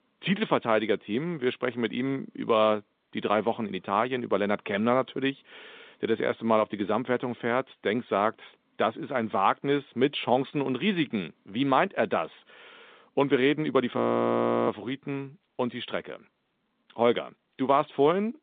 Titelverteidigerteam. Wir sprechen mit ihm über die drei Wochen in Italien, über Lennart Kemner natürlich, der das erste Mal auf die Gesamtwertung fährt. denkt, sagt, das ist ein Wagnis mit Chancen und Risiken. Wie meint er das? Und wir reden über die Favoriten und die Strecke. Holger, du warst vorhin